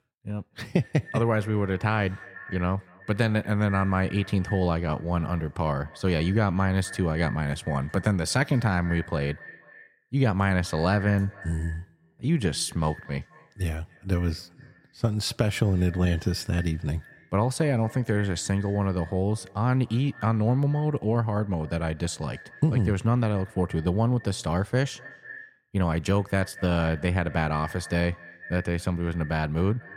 Yep. otherwise we would have tied you know but then and then on my 18th hole i got one under par so yeah you got minus two i got minus one but then the second time we played you got minus 11 mm. you just smoked me yeah there was something special in atlantis that evening but I'll say I don't think there's a single one of the holes on eat, on normal mode or hard mode that I disliked. Mm-hmm. Like there's none that I look forward to. The one with the starfish, you know, I joke that's the they had a bad office day. That day somebody was in a bad mood.